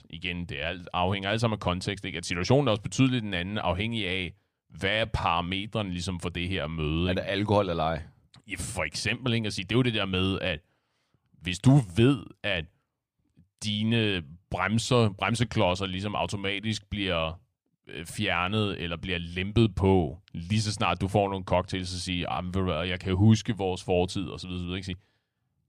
igen, det er alt sammen afhængigt af, af kontekst, ikke? at situationen er også betydeligt den anden afhængig af, hvad er parametrene ligesom for det her møde er. Er alkohol eller ej? Ja, for eksempel ikke at sige, det er jo det der med, at hvis du ved, at dine bremser, bremseklodser ligesom automatisk bliver fjernet eller bliver lempet på, lige så snart du får nogle cocktails og siger, very, jeg kan huske vores fortid osv., så, videre, så, videre,